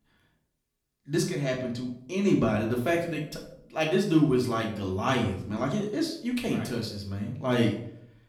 this could happen to anybody the fact that they – like this dude was like Goliath man like it's you can't right. touch this man like